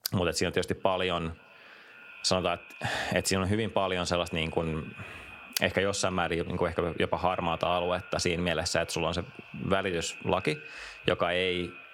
Mutta siinä on tietysti paljon, sanotaan, että, että siinä on hyvin paljon sellaista niin kuin, ehkä jossain määrin niin kuin ehkä jopa harmaata aluetta siinä mielessä, että sulla on se välityslaki, joka ei